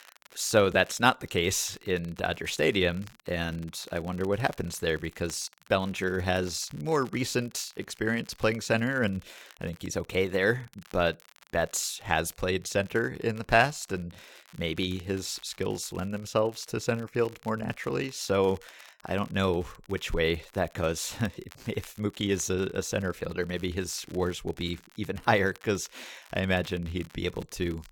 So that's not the case in Dodger Stadium. And I wonder what happens there because. Bellinger has more recent experience playing center and I think he's okay there, but Betts has played center in the past, and maybe his skills lend themselves to center field more naturally. So I don't know which way that goes. if Mookie is a, a center fielder, maybe his wars will be even higher, cause I imagine he'd be able to